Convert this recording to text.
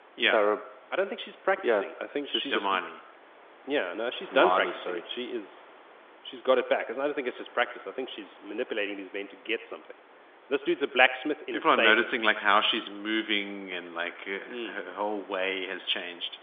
yeah. Ther- I don't think she's practicing. Yeah. I think she's, she's a, Yeah, no, she's Dimani done practicing. Sweet. She is She's got it back, I don't think it's just practice. I think she's manipulating these men to get something. This dude's a blacksmith in People a are noticing like how she's moving and like mm. her whole way has changed.